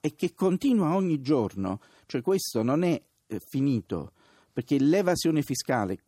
e che continua ogni giorno, cioè questo non è finito perché l'evasione fiscale,